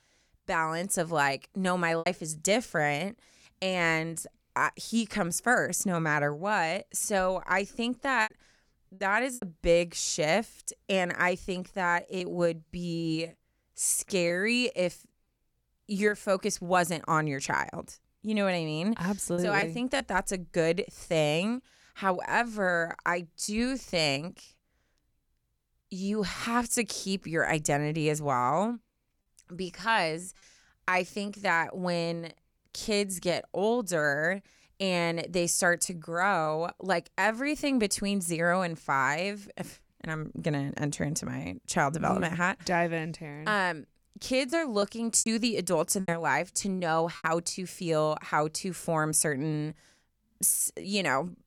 balance of like no, my life is different and he comes first no matter what. So I think that that is a big shift. And I think that it would be scary if your focus wasn't on your child. You know what I mean? Absolutely. So I think that that's a good thing. However, I do think you have to keep your identity as well because I think that when kids get older, and they start to grow like everything between 0 and 5 if, and I'm going to enter into my child development mm-hmm. hat dive in Taryn um kids are looking to the adults in their life to know how to feel how to form certain you know